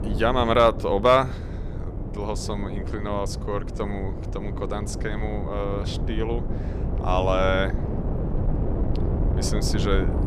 Ja mám rád oba. Dlho som inklinoval skôr k tomu, k tomu kodanskému uh, štýlu, ale myslím si, že